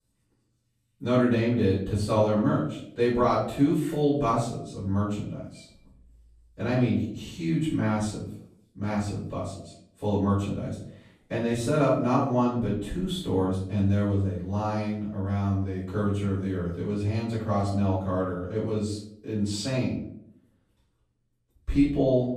Notre Dame did to sell their merch. They brought two full buses of merchandise, and I mean huge, massive, massive buses full of merchandise. And they set up not one, but two stores, and there was a line around the curvature of the earth. It was hands across Nell Carter. It was insane. People